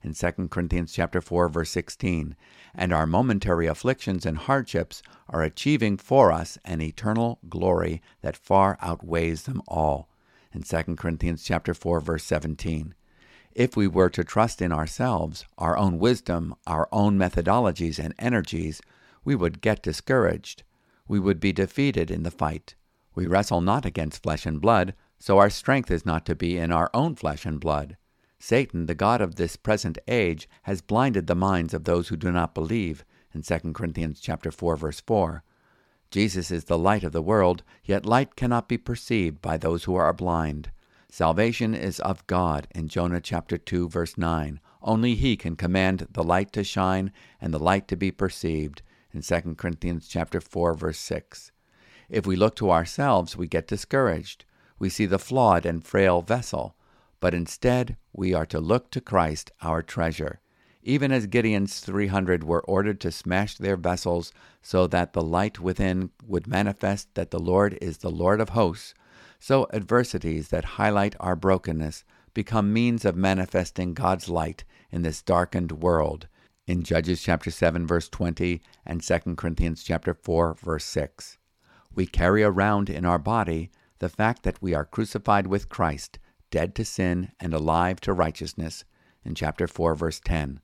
in second corinthians chapter 4 verse 16 and our momentary afflictions and hardships are achieving for us an eternal glory that far outweighs them all in second corinthians chapter 4 verse 17 if we were to trust in ourselves our own wisdom our own methodologies and energies we would get discouraged we would be defeated in the fight we wrestle not against flesh and blood so our strength is not to be in our own flesh and blood satan the god of this present age has blinded the minds of those who do not believe in second corinthians chapter four verse four jesus is the light of the world yet light cannot be perceived by those who are blind salvation is of god in jonah chapter two verse nine only he can command the light to shine and the light to be perceived in second corinthians chapter four verse six if we look to ourselves we get discouraged we see the flawed and frail vessel but instead we are to look to Christ our treasure even as gideon's 300 were ordered to smash their vessels so that the light within would manifest that the lord is the lord of hosts so adversities that highlight our brokenness become means of manifesting god's light in this darkened world in judges chapter 7 verse 20 and second corinthians chapter 4 verse 6 we carry around in our body the fact that we are crucified with christ dead to sin and alive to righteousness in chapter 4 verse 10